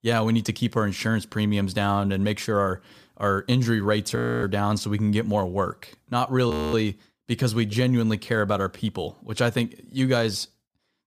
yeah, we need to keep our insurance premiums down and make sure our our injury rates are down so we can get more work, not really because we genuinely care about our people, which I think you guys